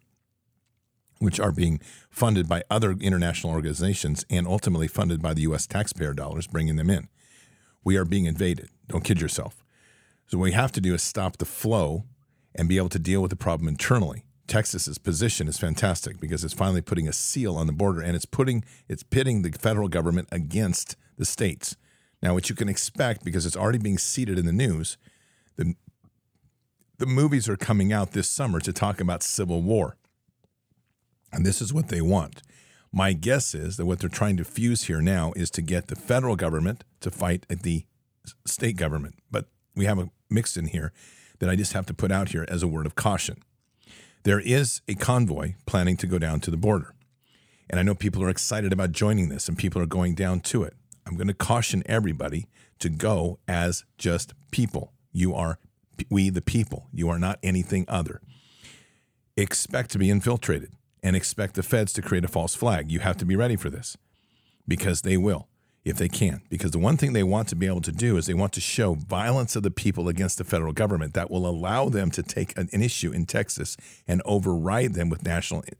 Which are being funded by other international organizations and ultimately funded by the US taxpayer dollars bringing them in. We are being invaded. Don't kid yourself. So, what we have to do is stop the flow and be able to deal with the problem internally. Texas's position is fantastic because it's finally putting a seal on the border and it's putting it's pitting the federal government against the states. Now, what you can expect, because it's already being seated in the news, the, the movies are coming out this summer to talk about civil war. And this is what they want. My guess is that what they're trying to fuse here now is to get the federal government to fight at the state government. But we have a mix in here that I just have to put out here as a word of caution. There is a convoy planning to go down to the border. And I know people are excited about joining this and people are going down to it. I'm going to caution everybody to go as just people. You are we, the people. You are not anything other. Expect to be infiltrated. And expect the feds to create a false flag. You have to be ready for this because they will, if they can. Because the one thing they want to be able to do is they want to show violence of the people against the federal government that will allow them to take an issue in Texas and override them with national